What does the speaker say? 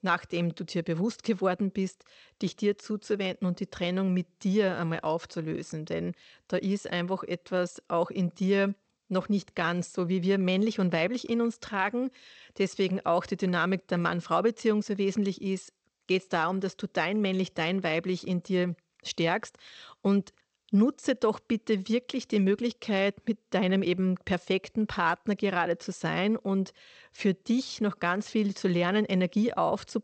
nachdem du dir bewusst geworden bist, dich dir zuzuwenden und die Trennung mit dir einmal aufzulösen. Denn da ist einfach etwas auch in dir noch nicht ganz so, wie wir männlich und weiblich in uns tragen. Deswegen auch die Dynamik der Mann-Frau-Beziehung so wesentlich ist. Geht es darum, dass du dein männlich, dein weiblich in dir stärkst? Und nutze doch bitte wirklich die Möglichkeit, mit deinem eben perfekten Partner gerade zu sein und für dich noch ganz viel zu lernen, Energie